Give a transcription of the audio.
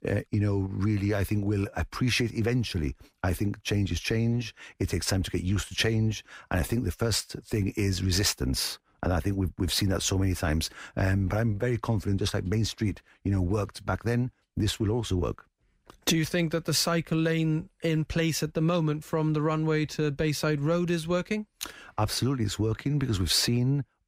you know, really, I think, will appreciate eventually. I think change is change. It takes time to get used to change. And I think the first thing is resistance. And I think we've, we've seen that so many times. Um, but I'm very confident, just like Main Street, you know, worked back then, this will also work. Do you think that the cycle lane in place at the moment from the runway to Bayside Road is working? Absolutely, it's working because we've seen.